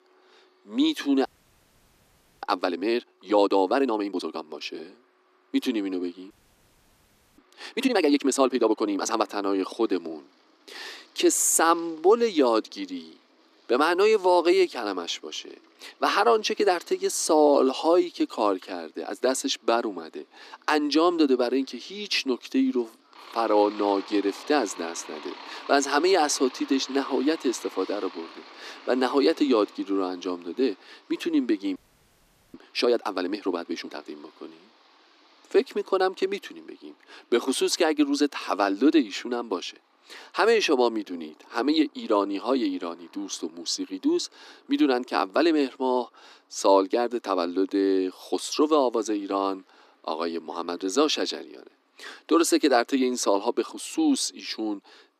میتونه اول مر یادآور نام این بزرگان باشه؟ میتونیم اینو بگیم؟ میتونیم اگر یک مثال پیدا بکنیم از هموطنای خودمون که سمبل یادگیری به معنای واقعی کلمش باشه و هر آنچه که در طی سالهایی که کار کرده از دستش بر اومده انجام داده برای اینکه هیچ نکته ای رو فرا ناگرفته از دست نده و از همه اساتیدش نهایت استفاده رو برده و نهایت یادگیری رو انجام داده میتونیم بگیم شاید اول مهر رو باید بهشون تقدیم بکنیم فکر میکنم که میتونیم بگیم به خصوص که اگه روز تولد ایشون هم باشه همه شما میدونید همه ای ایرانی های ایرانی دوست و موسیقی دوست میدونن که اول مهر سالگرد تولد خسرو آواز ایران آقای محمد رضا شجریانه درسته که در طی این سالها به خصوص ایشون